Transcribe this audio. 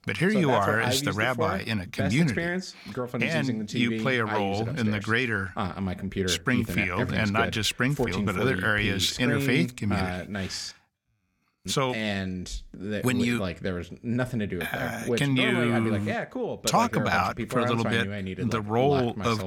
but here you are as the rabbi in a community, and you play a role in the greater springfield, and not just springfield, but other areas interfaith community. so when you uh, can you talk about for a little bit the role of